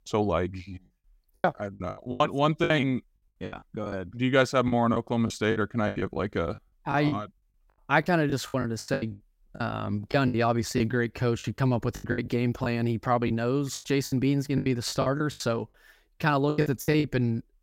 So, like, yeah, I don't know. One, one thing. Yeah, go ahead. Do you guys have more on Oklahoma State, or can I give like a? I I kind of just wanted to say, um, Gundy obviously a great coach. He come up with a great game plan. He probably knows Jason Bean's going to be the starter. So, kind of look at the tape, and